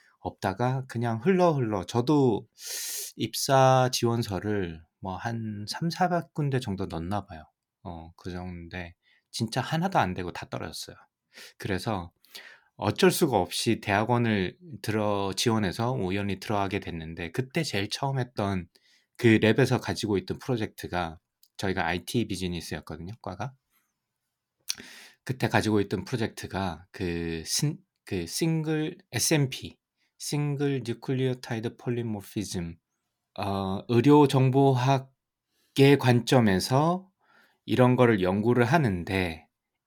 없다가 그냥 흘러 흘러 저도 입사 지원서를 뭐한3 4 0군데 정도 넣었나봐요 어 그정도인데 진짜 하나도 안되고 다 떨어졌어요 그래서 어쩔수가 없이 대학원을 들어 지원해서 우연히 들어가게 됐는데 그때 제일 처음 했던 그 랩에서 가지고 있던 프로젝트가 저희가 IT 비즈니스 였거든요 과가 그때 가지고 있던 프로젝트가 그 n 그 싱글 SNP 싱글 뉴클레오타이드 폴리모피즘 m 의료 정보학의 관점에서 이런 거를 연구를 하는데